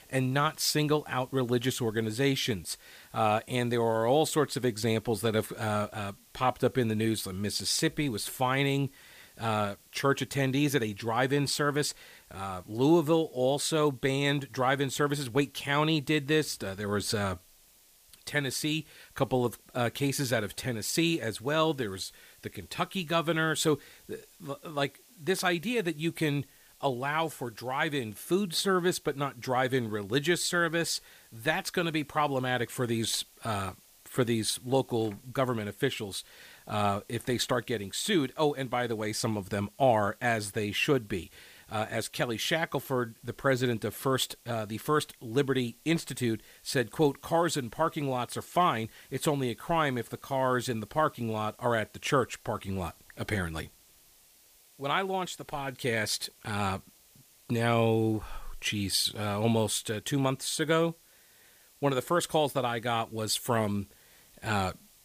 and not single out religious organizations. Uh, and there are all sorts of examples that have uh, uh, popped up in the news. The Mississippi was fining uh, church attendees at a drive in service. Uh, Louisville also banned drive in services. Wake County did this. Uh, there was a. Uh, tennessee a couple of uh, cases out of tennessee as well there's the kentucky governor so like this idea that you can allow for drive-in food service but not drive-in religious service that's going to be problematic for these uh, for these local government officials uh, if they start getting sued. Oh, and by the way, some of them are, as they should be. Uh, as Kelly Shackelford, the president of First, uh, the First Liberty Institute, said, quote, cars in parking lots are fine. It's only a crime if the cars in the parking lot are at the church parking lot, apparently. When I launched the podcast, uh, now, geez, uh, almost uh, two months ago, one of the first calls that I got was from